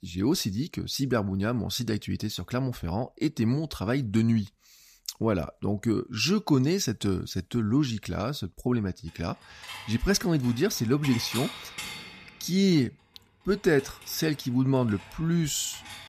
j'ai aussi dit que Cyberbunia mon site d'activité sur Clermont-Ferrand était mon travail de nuit voilà donc euh, je connais cette logique là cette, cette problématique là j'ai presque envie de vous dire c'est l'objection qui est peut-être celle qui vous demande le plus